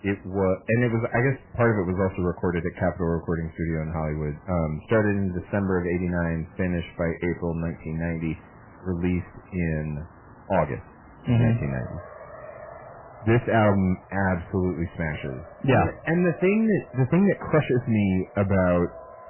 and it was, and it was. I guess part of it was also recorded at Capitol Recording Studio in Hollywood. Um, started in December of eighty nine, finished by April nineteen ninety, released in August mm-hmm. nineteen ninety this album absolutely smashes and yeah the, and the thing that the thing that crushes me about